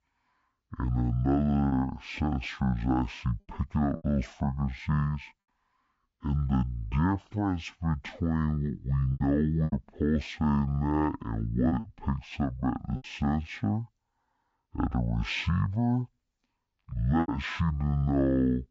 and another sensor is actually picking up those frequencies. And the difference between what we know we're pulsating that and what it picks up at the sensor, at the receiver, lets you to know.